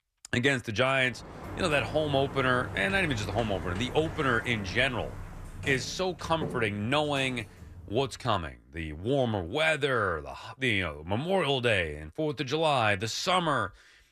against the giants you know that home opener and not even just the home opener the opener in general is so comforting knowing what's coming the warmer weather the you know, memorial day and fourth of july the summer